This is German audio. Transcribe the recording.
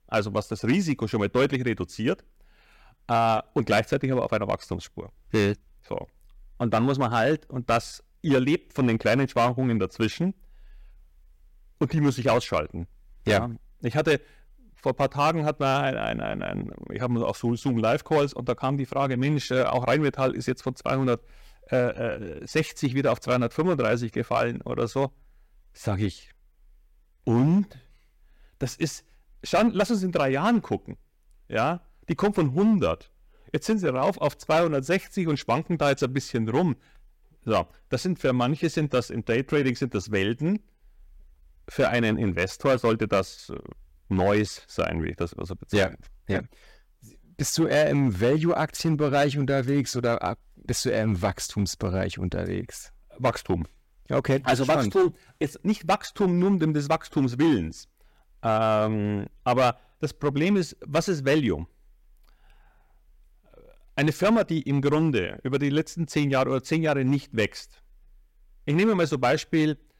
also was das Risiko schon mal deutlich reduziert, äh, und gleichzeitig aber auf einer Wachstumsspur. Mhm. So. Und dann muss man halt, und das ihr lebt von den kleinen Schwankungen dazwischen, und die muss ich ausschalten. Ja. Ja. Ich hatte vor ein paar Tagen hat man einen ein, ein, ich habe mir auch so Zoom Live Calls und da kam die Frage Mensch auch Rheinmetall ist jetzt von 260 wieder auf 235 gefallen oder so sage ich und das ist schauen lass uns in drei Jahren gucken ja die kommen von 100 jetzt sind sie rauf auf 260 und schwanken da jetzt ein bisschen rum so das sind für manche sind das im Daytrading sind das Welten für einen Investor sollte das Neues sein, wie ich das immer so Ja. Bist du eher im Value-Aktienbereich unterwegs oder bist du eher im Wachstumsbereich unterwegs? Wachstum. Ja, okay. Also, Wachstum, fand. ist nicht Wachstum nur um des Wachstumswillens. Ähm, aber das Problem ist, was ist Value? Eine Firma, die im Grunde über die letzten zehn Jahre oder zehn Jahre nicht wächst. Ich nehme mal so Beispiel